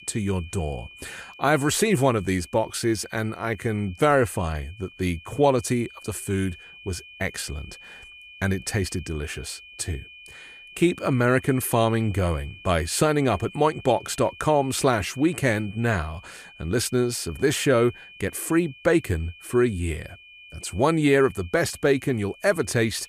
to your door. I have received one of these. Boxes and I can verify that the quality of the food was excellent, and it tasted delicious too. Keep American farming going by signing up at mikebox.com/weekend now, and listeners of this show get free bacon for a year. That's one year of the best bacon you'll ever taste,